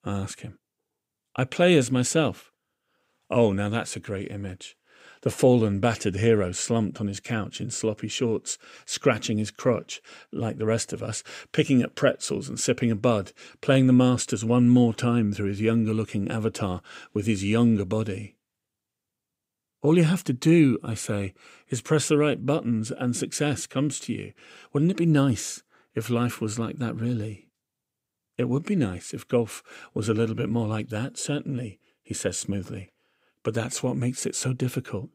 I ask him. I play as myself. Oh, now that's a great image. The fallen, battered hero slumped on his couch in sloppy shorts, scratching his crotch like the rest of us, picking up pretzels and sipping a bud, playing the Masters one more time through his younger looking avatar with his younger body. All you have to do, I say, is press the right buttons and success comes to you. Wouldn't it be nice if life was like that, really? It would be nice if golf was a little bit more like that, certainly, he says smoothly. But that's what makes it so difficult.